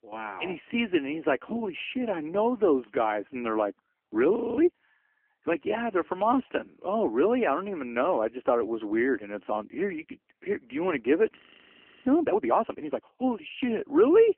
Wow! And he sees it, and he's like, "Holy shit! I know those guys!" And they're like, "Really?" He's like, "Yeah, they're from Austin." Oh, really? I don't even know. I just thought it was weird. And it's on here. You could, here, you want to give it to him? That would be awesome. And he's like, "Holy shit! Really?"